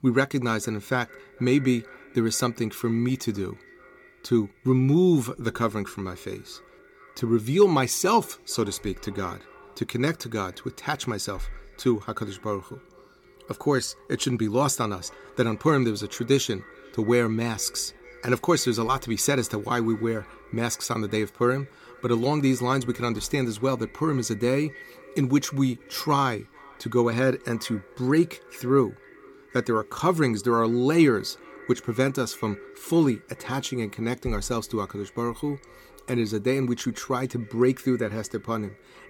we recognize that in fact, maybe there is something for me to do to remove the covering from my face, to reveal myself, so to speak, to God, to connect to God, to attach myself to Hakadish Baruch. Hu. Of course, it shouldn't be lost on us that on Purim there's a tradition to wear masks. And of course, there's a lot to be said as to why we wear masks on the day of Purim. But along these lines, we can understand as well that Purim is a day in which we try to go ahead and to break through. That there are coverings, there are layers which prevent us from fully attaching and connecting ourselves to HaKadosh Baruch Baruchu. And it is a day in which we try to break through that Hester Panim.